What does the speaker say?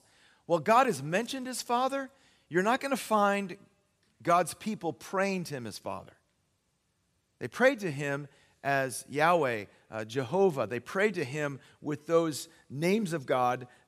while God has mentioned His Father, you're not going to find God's people praying to him as Father. They prayed to him as Yahweh, uh, Jehovah. They prayed to him with those names of God